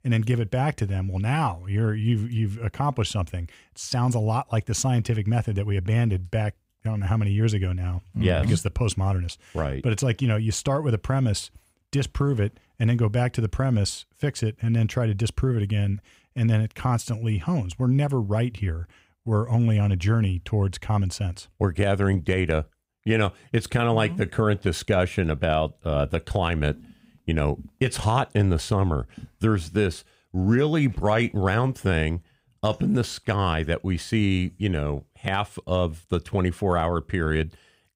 and then give it back to them well now you're you've you've accomplished something it sounds a lot like the scientific method that we abandoned back i don't know how many years ago now yeah because the postmodernists right but it's like you know you start with a premise disprove it and then go back to the premise fix it and then try to disprove it again and then it constantly hones we're never right here we're only on a journey towards common sense. we're gathering data you know it's kind of like mm-hmm. the current discussion about uh, the climate you know it's hot in the summer there's this really bright round thing up in the sky that we see you know half of the 24 hour period